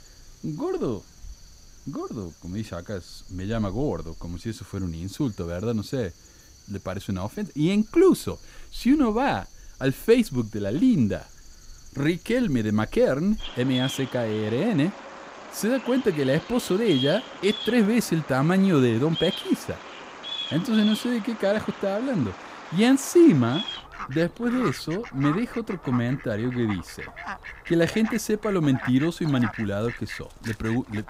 Gordo. Gordo, como dice acá, es... me llama gordo. Como si eso fuera un insulto, ¿verdad? No sé. Le parece una ofensa. Y incluso, si uno va... Al Facebook de la linda Riquelme de Macern, M-A-C-K-E-R-N, se da cuenta que el esposo de ella es tres veces el tamaño de Don Pesquisa. Entonces no sé de qué carajo está hablando. Y encima, después de eso, me deja otro comentario que dice: Que la gente sepa lo mentiroso y manipulador que soy. Le, pregu- le-,